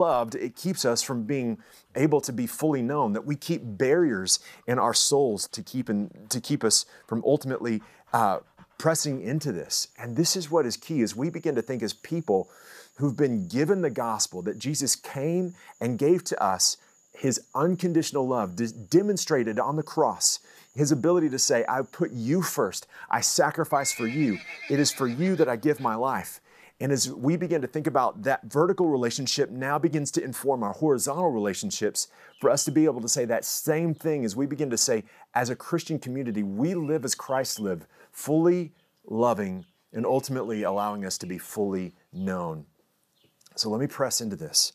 it keeps us from being able to be fully known that we keep barriers in our souls to keep, in, to keep us from ultimately uh, pressing into this and this is what is key is we begin to think as people who've been given the gospel that jesus came and gave to us his unconditional love dis- demonstrated on the cross his ability to say i put you first i sacrifice for you it is for you that i give my life and as we begin to think about that vertical relationship now begins to inform our horizontal relationships for us to be able to say that same thing as we begin to say as a christian community we live as christ lived fully loving and ultimately allowing us to be fully known so let me press into this